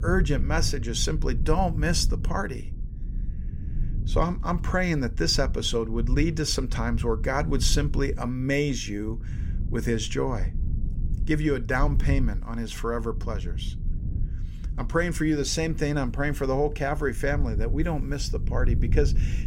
urgent message is simply don't miss the party. So I'm, I'm praying that this episode would lead to some times where God would simply amaze you with his joy give you a down payment on his forever pleasures i'm praying for you the same thing i'm praying for the whole calvary family that we don't miss the party because